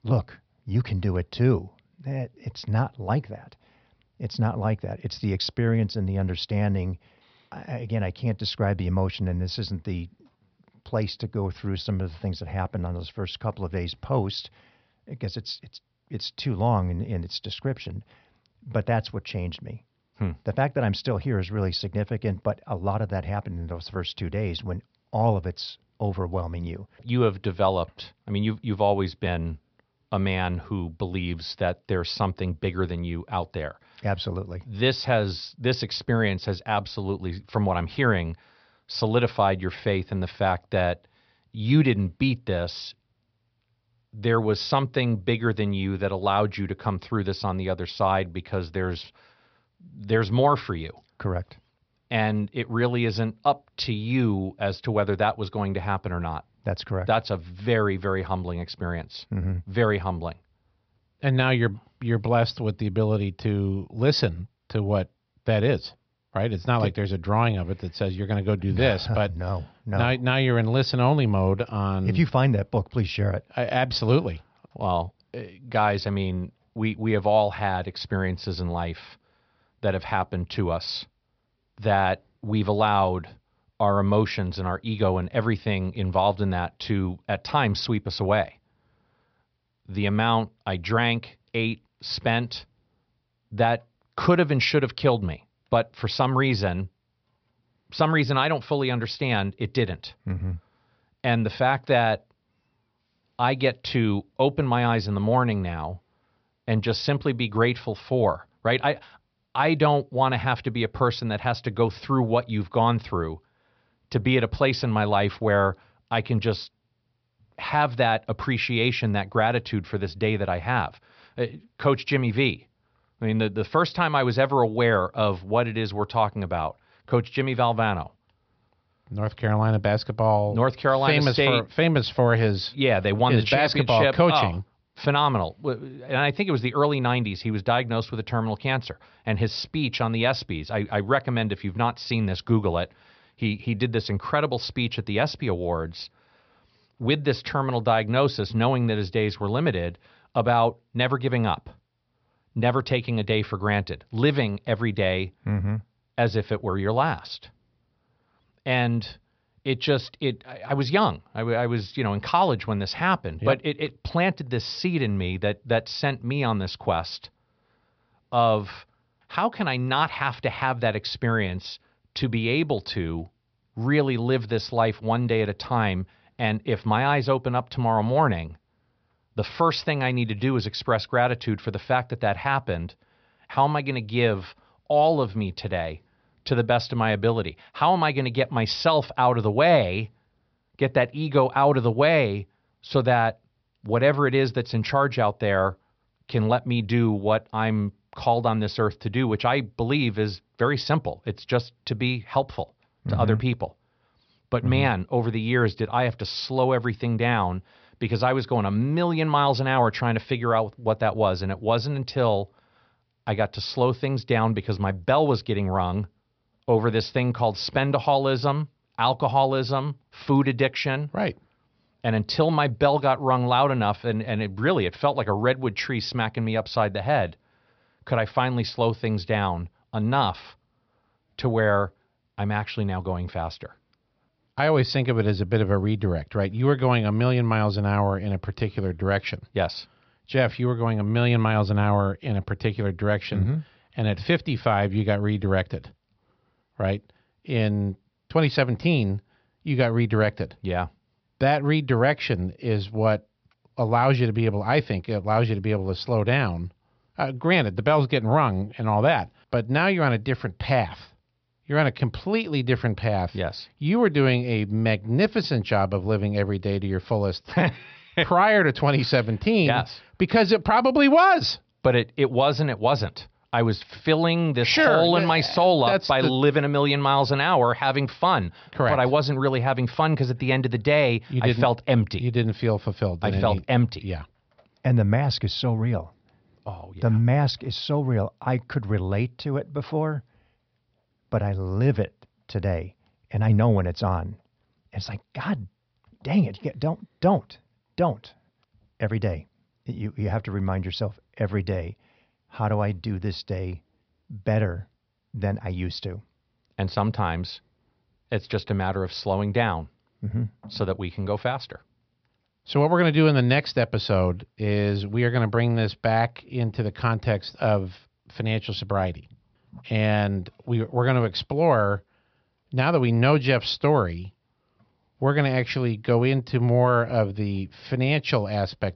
look, you can do it too. It's not like that. It's not like that. It's the experience and the understanding. Again, I can't describe the emotion, and this isn't the place to go through some of the things that happened on those first couple of days post, because it's, it's, it's too long in, in its description, but that's what changed me. Hmm. The fact that I'm still here is really significant, but a lot of that happened in those first two days when all of it's overwhelming you. You have developed i mean you've you've always been a man who believes that there's something bigger than you out there absolutely this has this experience has absolutely from what I'm hearing solidified your faith in the fact that you didn't beat this there was something bigger than you that allowed you to come through this on the other side because there's, there's more for you correct and it really isn't up to you as to whether that was going to happen or not that's correct that's a very very humbling experience mm-hmm. very humbling and now you're you're blessed with the ability to listen to what that is right it's not like there's a drawing of it that says you're going to go do this but no no. Now, now, you're in listen-only mode. On if you find that book, please share it. Uh, absolutely. Well, guys, I mean, we we have all had experiences in life that have happened to us that we've allowed our emotions and our ego and everything involved in that to at times sweep us away. The amount I drank, ate, spent that could have and should have killed me, but for some reason some reason i don't fully understand it didn't mm-hmm. and the fact that i get to open my eyes in the morning now and just simply be grateful for right i, I don't want to have to be a person that has to go through what you've gone through to be at a place in my life where i can just have that appreciation that gratitude for this day that i have uh, coach jimmy v i mean the, the first time i was ever aware of what it is we're talking about Coach Jimmy Valvano. North Carolina basketball. North Carolina famous State. For, famous for his. Yeah, they won the basketball championship coaching. Oh, phenomenal. And I think it was the early 90s. He was diagnosed with a terminal cancer. And his speech on the ESPYs, I, I recommend if you've not seen this, Google it. He, he did this incredible speech at the ESPY Awards with this terminal diagnosis, knowing that his days were limited, about never giving up, never taking a day for granted, living every day. Mm hmm as if it were your last. and it just, it, I, I was young. I, w- I was, you know, in college when this happened, yep. but it, it planted this seed in me that, that sent me on this quest of how can i not have to have that experience to be able to really live this life one day at a time? and if my eyes open up tomorrow morning, the first thing i need to do is express gratitude for the fact that that happened. how am i going to give all of me today? To the best of my ability. How am I going to get myself out of the way, get that ego out of the way so that whatever it is that's in charge out there can let me do what I'm called on this earth to do, which I believe is very simple. It's just to be helpful to mm-hmm. other people. But mm-hmm. man, over the years, did I have to slow everything down because I was going a million miles an hour trying to figure out what that was. And it wasn't until I got to slow things down because my bell was getting rung. Over this thing called spendaholism, alcoholism, food addiction. Right. And until my bell got rung loud enough and, and it really it felt like a redwood tree smacking me upside the head, could I finally slow things down enough to where I'm actually now going faster? I always think of it as a bit of a redirect, right? You were going a million miles an hour in a particular direction. Yes. Jeff, you were going a million miles an hour in a particular direction mm-hmm. and at fifty five you got redirected. Right. In 2017, you got redirected. Yeah. That redirection is what allows you to be able, I think, it allows you to be able to slow down. Uh, granted, the bell's getting rung and all that, but now you're on a different path. You're on a completely different path. Yes. You were doing a magnificent job of living every day to your fullest prior to 2017. Yes. Because it probably was. But it, it was not it wasn't. I was filling this sure, hole in my that, soul up by the, living a million miles an hour having fun. Correct. But I wasn't really having fun because at the end of the day, you I felt empty. You didn't feel fulfilled. I felt any, empty. Yeah. And the mask is so real. Oh, yeah. The mask is so real. I could relate to it before, but I live it today. And I know when it's on. And it's like, God dang it. Yeah, don't, don't, don't. Every day. You, you have to remind yourself every day. How do I do this day better than I used to? And sometimes it's just a matter of slowing down mm-hmm. so that we can go faster. So, what we're going to do in the next episode is we are going to bring this back into the context of financial sobriety. And we're going to explore, now that we know Jeff's story, we're going to actually go into more of the financial